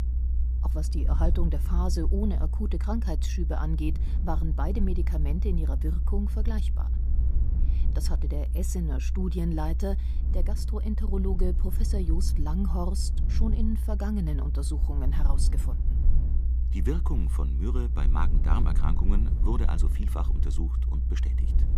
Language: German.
Auch was die Erhaltung der Phase ohne akute Krankheitsschübe angeht, waren beide Medikamente in ihrer Wirkung vergleichbar. Das hatte der Essener Studienleiter, der Gastroenterologe Professor Jost Langhorst, schon in vergangenen Untersuchungen herausgefunden. Die Wirkung von Myrrhe bei magen wurde also vielfach untersucht und bestätigt.